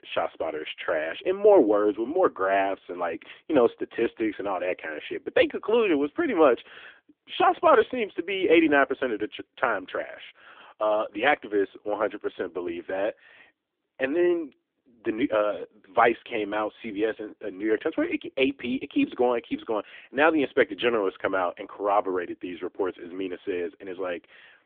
shot spotter is trash, in more words with more graphs and like you know statistics and all that kind of shit. But their conclusion was pretty much shot spotter seems to be eighty nine percent of the tr- time trash. Uh The activists one hundred percent believe that, and then. The new uh vice came out, CBS and New York Times, well, it, AP, it keeps going, it keeps going. Now, the inspector general has come out and corroborated these reports, as Mina says. And it's like